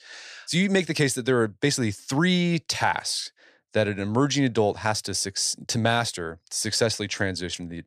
So you make the case that there are basically three tasks that an emerging adult has to to master successfully transition